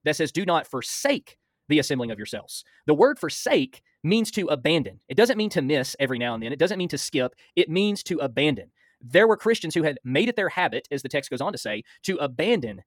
that says, Do not forsake the assembling of yourselves. The word forsake means to abandon, it doesn't mean to miss every now and then, it doesn't mean to skip, it means to abandon. There were Christians who had made it their habit, as the text goes on to say, to abandon